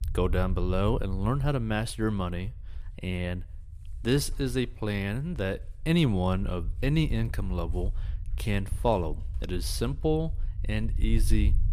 go down below and learn how to master your money. And this is a plan that anyone of any income level can follow. It is simple and easy